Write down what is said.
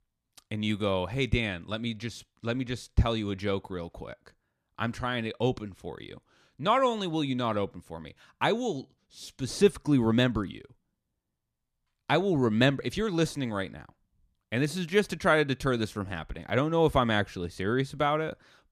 and you go hey dan let me just let me just tell you a joke real quick i'm trying to open for you not only will you not open for me i will specifically remember you I will remember if you're listening right now. And this is just to try to deter this from happening. I don't know if I'm actually serious about it,